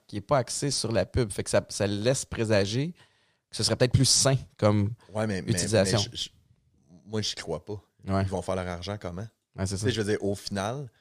qui n'est pas axé sur la pub. fait que ça, ça laisse présager que ce serait peut-être plus sain comme ouais, mais, utilisation. Mais, mais je, je, moi, je n'y crois pas. Ouais. Ils vont faire leur argent comment? Ouais, c'est ça, je c'est veux dire. dire, au final,